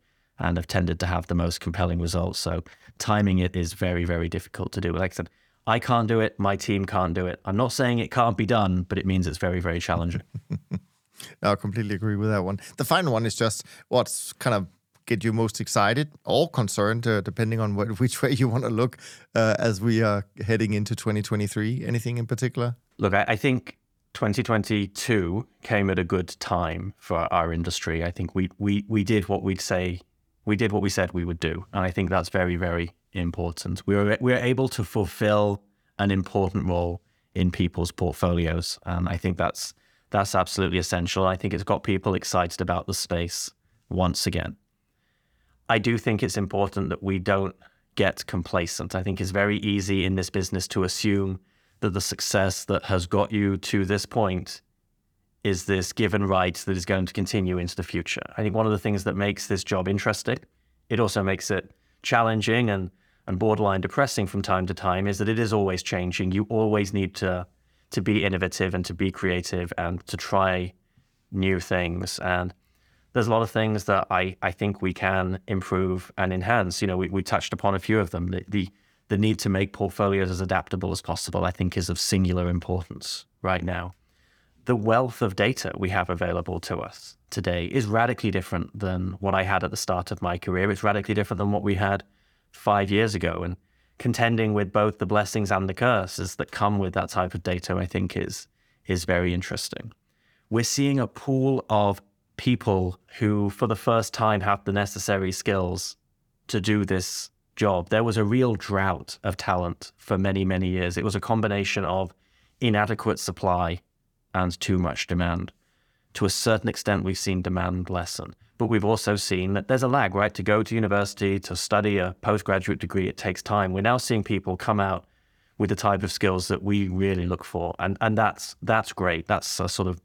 and have tended to have the most compelling results. so timing it is very, very difficult to do. But like i said, i can't do it. my team can't do it. i'm not saying it can't be done, but it means it's very, very challenging. No, I completely agree with that one. The final one is just what's kind of get you most excited or concerned, uh, depending on what, which way you want to look uh, as we are heading into 2023. Anything in particular? Look, I, I think 2022 came at a good time for our industry. I think we, we, we did what we'd say, we did what we said we would do. And I think that's very, very important. We are, we are able to fulfill an important role in people's portfolios. And I think that's, that's absolutely essential. I think it's got people excited about the space once again. I do think it's important that we don't get complacent. I think it's very easy in this business to assume that the success that has got you to this point is this given right that is going to continue into the future. I think one of the things that makes this job interesting, it also makes it challenging and and borderline depressing from time to time is that it is always changing. You always need to to be innovative and to be creative and to try new things and there's a lot of things that I I think we can improve and enhance. You know, we, we touched upon a few of them. The, the the need to make portfolios as adaptable as possible, I think, is of singular importance right now. The wealth of data we have available to us today is radically different than what I had at the start of my career. It's radically different than what we had five years ago and. Contending with both the blessings and the curses that come with that type of data, I think is, is very interesting. We're seeing a pool of people who, for the first time, have the necessary skills to do this job. There was a real drought of talent for many, many years. It was a combination of inadequate supply and too much demand to a certain extent we've seen demand lessen but we've also seen that there's a lag right to go to university to study a postgraduate degree it takes time we're now seeing people come out with the type of skills that we really look for and and that's that's great that's uh, sort of